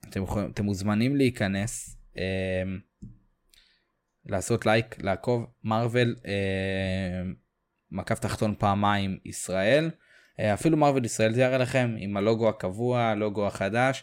אתם מוזמנים להיכנס לעשות לייק לעקוב מרוויל מקף תחתון פעמיים ישראל אפילו מרוויל ישראל זה יראה לכם עם הלוגו הקבוע הלוגו החדש